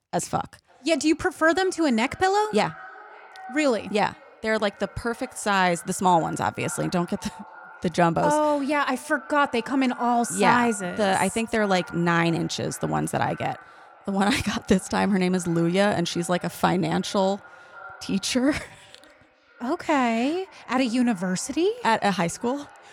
as fuck. Yeah. Do you prefer them to a neck pillow? Yeah. Really? Yeah. They're like the perfect size. The small ones, obviously. Don't get the. The jumbos. Oh, yeah. I forgot they come in all sizes. Yeah, the, I think they're like nine inches, the ones that I get. The one I got this time, her name is Luya, and she's like a financial teacher. Okay. At a university? At a high school.